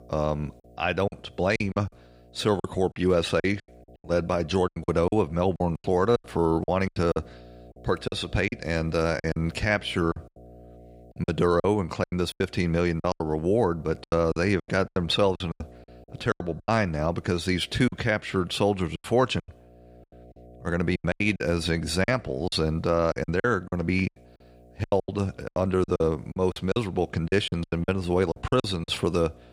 i don't blame silvercorp usa, led by jordan guido of melbourne, florida, for wanting to participate and, uh, and capture maduro and claim this $15 million reward, but uh, they have got themselves in a, a terrible bind now because these two captured soldiers of fortune, are going to be made as examples and uh, and they're going to be held under the most miserable conditions in Venezuela prisons for the